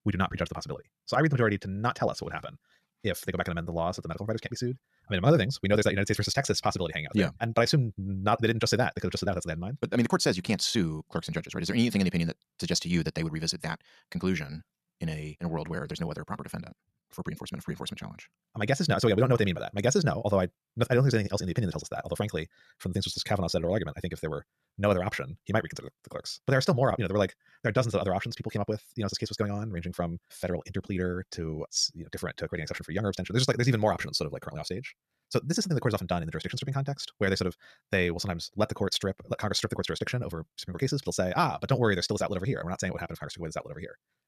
We do not prejudge the possibility. So I read the majority to not tell us what would happen if they go back and amend the law so that the medical providers can't be sued. I mean, among other things, we know there's that United States versus Texas possibility hanging out. There. Yeah, and but I assume not. They didn't just say that; they could have just said that. If that's what they had in mind. But I mean, the court says you can't sue clerks and judges, right? Is there anything in the opinion that suggests to you that they would revisit that conclusion in a in a world where there's no other proper defendant for pre of enforcement challenge? My guess is no. So again, we don't know what they mean by that. My guess is no. Although I, I don't think there's anything else in the opinion that tells us that. Although, frankly. From the things which this Kavanaugh said at oral argument, I think if there were no other option, he might reconsider the, the clerks. But there are still more, op- you know, there were like, there are dozens of other options people came up with, you know, as this case was going on, ranging from federal interpleader to, you know, different to creating an exception for younger abstention. There's just like, there's even more options sort of like currently off stage. So this is something the court has often done in the jurisdiction stripping context where they sort of, They will sometimes let the court strip let Congress strip the court's jurisdiction over Supreme Court cases, but they'll say, ah, but don't worry, there's still this outlet over here. And we're not saying what would happen if Congress took away this outlet over here.